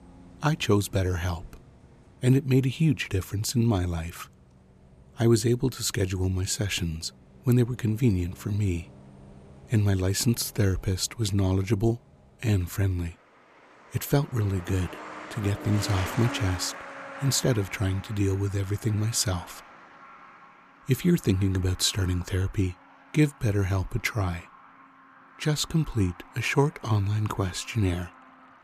I chose better help, and it made a huge difference in my life. I was able to schedule my sessions when they were convenient for me, and my licensed therapist was knowledgeable and friendly. It felt really good to get things off my chest instead of trying to deal with everything myself if you're thinking about starting therapy give betterhelp a try just complete a short online questionnaire